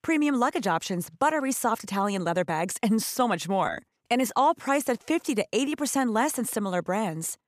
premium luggage options, buttery soft Italian leather bags, and so much more. And it's all priced at 50 to 80% less than similar brands.